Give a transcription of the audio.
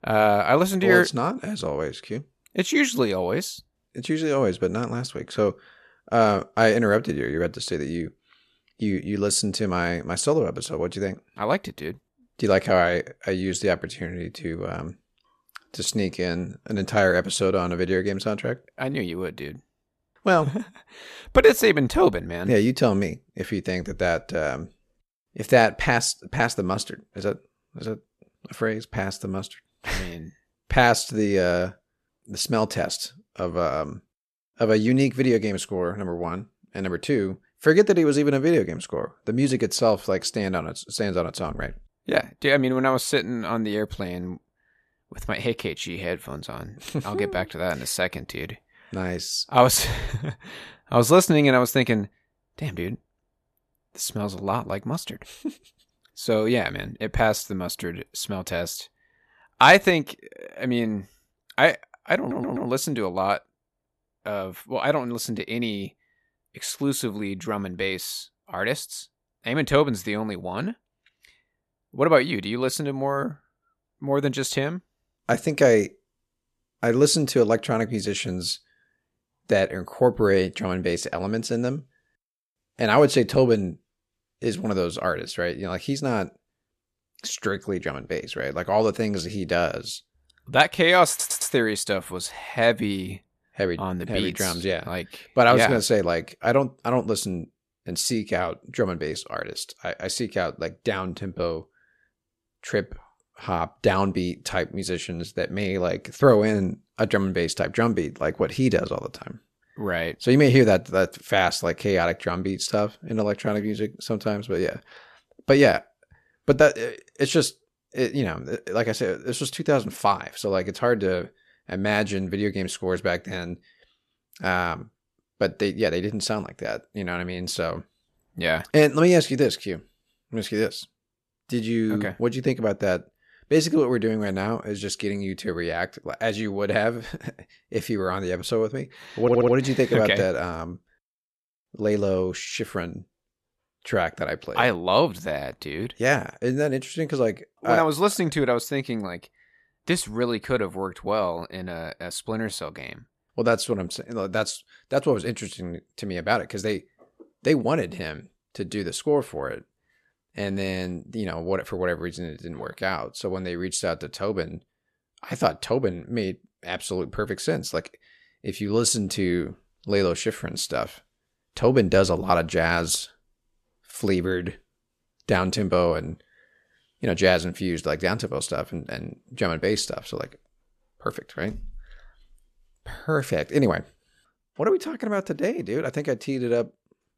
I listen to well, your. It's not as always, Q. It's usually always. It's usually always, but not last week. So uh, I interrupted you. You had to say that you. You you listened to my, my solo episode, what do you think? I liked it, dude. Do you like how I, I used the opportunity to um to sneak in an entire episode on a video game soundtrack? I knew you would, dude. Well But it's even Tobin, man. Yeah, you tell me if you think that that... Um, if that passed past the mustard. Is that, that a phrase? Passed the mustard. I mean passed the uh, the smell test of um of a unique video game score, number one, and number two Forget that he was even a video game score. The music itself like stand on its stands on its own, right? Yeah. Dude, I mean when I was sitting on the airplane with my AKG headphones on. I'll get back to that in a second, dude. Nice. I was I was listening and I was thinking, "Damn, dude. This smells a lot like mustard." so, yeah, man, it passed the mustard smell test. I think I mean, I I don't listen to a lot of well, I don't listen to any exclusively drum and bass artists. Amon Tobin's the only one. What about you? Do you listen to more more than just him? I think I I listen to electronic musicians that incorporate drum and bass elements in them. And I would say Tobin is one of those artists, right? You know like he's not strictly drum and bass, right? Like all the things that he does. That Chaos Theory stuff was heavy Heavy, on the beats. heavy drums, yeah. Like, but I was yeah. gonna say, like, I don't, I don't listen and seek out drum and bass artists. I, I seek out like down tempo, trip hop, downbeat type musicians that may like throw in a drum and bass type drum beat, like what he does all the time. Right. So you may hear that that fast, like chaotic drum beat stuff in electronic music sometimes. But yeah, but yeah, but that it, it's just, it, you know, it, like I said, this was two thousand five, so like it's hard to. Imagine video game scores back then. Um, but they, yeah, they didn't sound like that. You know what I mean? So, yeah. And let me ask you this, Q. Let me ask you this. Did you, okay. what did you think about that? Basically, what we're doing right now is just getting you to react as you would have if you were on the episode with me. But what did you think about okay. that um, Lalo Schifrin track that I played? I loved that, dude. Yeah. Isn't that interesting? Because, like, when uh, I was listening to it, I was thinking, like, This really could have worked well in a a splinter cell game. Well, that's what I'm saying. That's that's what was interesting to me about it because they they wanted him to do the score for it, and then you know what for whatever reason it didn't work out. So when they reached out to Tobin, I thought Tobin made absolute perfect sense. Like if you listen to Lalo Schifrin stuff, Tobin does a lot of jazz flavored down tempo and. You know jazz infused like danantivil stuff and and German and bass stuff, so like perfect, right perfect anyway, what are we talking about today, dude? I think I teed it up